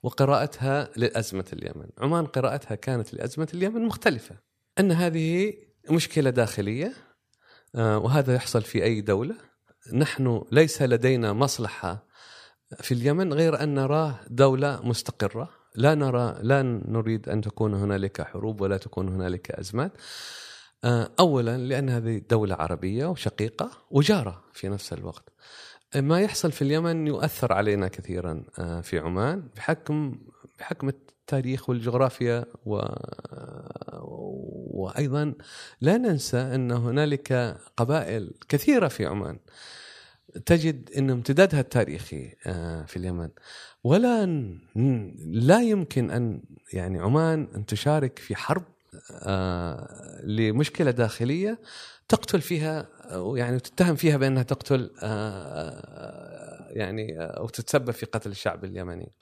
وقراءتها لأزمة اليمن عمان قراءتها كانت لأزمة اليمن مختلفة أن هذه مشكلة داخلية وهذا يحصل في أي دولة نحن ليس لدينا مصلحة في اليمن غير أن نراه دولة مستقرة لا نرى لا نريد أن تكون هنالك حروب ولا تكون هنالك أزمات أولا لأن هذه دولة عربية وشقيقة وجارة في نفس الوقت ما يحصل في اليمن يؤثر علينا كثيرا في عمان بحكم بحكم التاريخ والجغرافيا وأيضا لا ننسى أن هنالك قبائل كثيرة في عمان. تجد ان امتدادها التاريخي في اليمن ولا لا يمكن ان يعني عمان ان تشارك في حرب لمشكله داخليه تقتل فيها أو يعني تتهم فيها بانها تقتل يعني او تتسبب في قتل الشعب اليمني